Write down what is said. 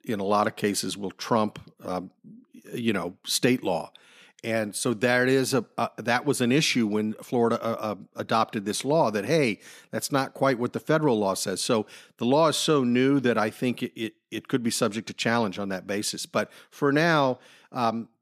in a lot of cases, will trump. Um, you know state law and so that is a uh, that was an issue when florida uh, uh, adopted this law that hey that's not quite what the federal law says so the law is so new that i think it, it, it could be subject to challenge on that basis but for now um,